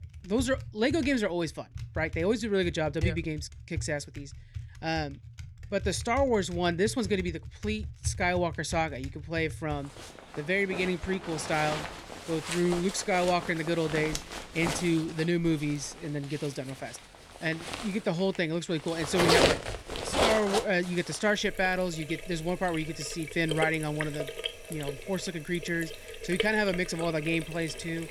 those are Lego games are always fun right they always do a really good job WB yeah. Games kicks ass with these um, but the Star Wars one this one's going to be the complete Skywalker saga you can play from the very beginning prequel style go through Luke Skywalker in the good old days into the new movies and then get those done real fast. And you get the whole thing, it looks really cool. And so we have like Star uh, you get the starship battles, you get there's one part where you get to see Finn riding on one of the, you know, horse-looking creatures. So you kind of have a mix of all the game plays too.